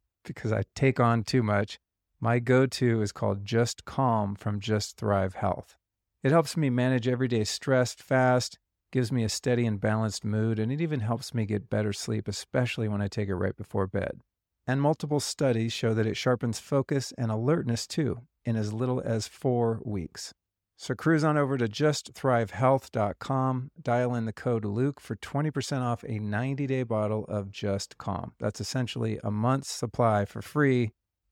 because I take on too much, my go-to is called Just Calm from Just Thrive Health. It helps me manage everyday stress fast, gives me a steady and balanced mood, and it even helps me get better sleep, especially when I take it right before bed. And multiple studies show that it sharpens focus and alertness too in as little as four weeks. So cruise on over to justthrivehealth.com, dial in the code Luke for 20% off a 90 day bottle of Just Calm. That's essentially a month's supply for free